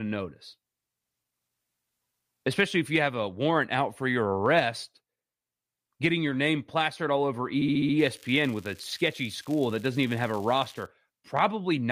to notice especially if you have a warrant out for your arrest getting your name plastered all over espn with a sketchy school that doesn't even have a roster probably